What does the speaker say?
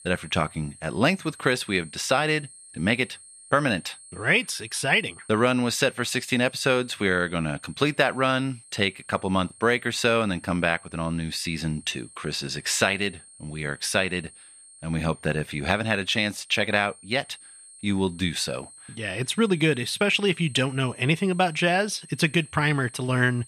that after talking at length with Chris, we have decided to make it permanent. Right, exciting. The run was set for 16 episodes. We are going to complete that run, take a couple month break or so, and then come back with an all new season two. Chris is excited, and we are excited, and we hope that if you haven't had a chance to check it out yet, you will do so. Yeah, it's really good, especially if you don't know anything about jazz. It's a good primer to learn